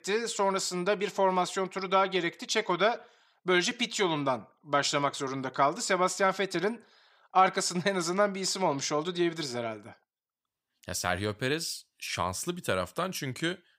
Sonrasında bir formasyon turu daha gerekti. Çeko da böylece pit yolundan başlamak zorunda kaldı. Sebastian Vettel'in arkasında en azından bir isim olmuş oldu diyebiliriz herhalde. Ya Sergio Perez şanslı bir taraftan çünkü